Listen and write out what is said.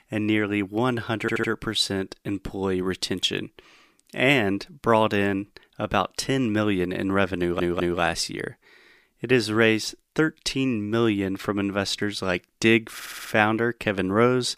and nearly 100% employee retention, and brought in about 10 million in revenue last year. It has raised 13 million from investors like Dig founder Kevin Rose